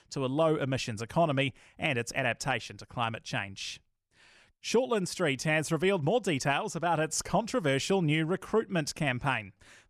to a low emissions economy and its adaptation to climate change. Shortland Street has revealed more details about its controversial new recruitment campaign.